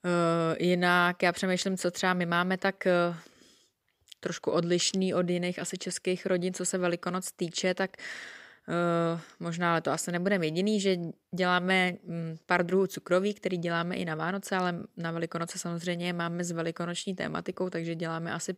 jinak já přemýšlím, co třeba my máme tak trošku odlišný od jiných asi českých rodin, co se velikonoc týče, tak Uh, možná, ale to asi nebude jediný, že děláme pár druhů cukroví, který děláme i na Vánoce, ale na Velikonoce samozřejmě máme s velikonoční tématikou, takže děláme asi